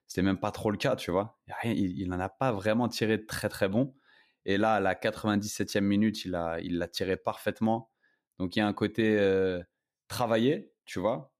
C'était même pas trop le cas, tu vois. Il n'en a pas vraiment tiré très très bon. Et là, à la 97 e minute, il, a, il l'a tiré parfaitement. Donc il y a un côté euh, travaillé, tu vois.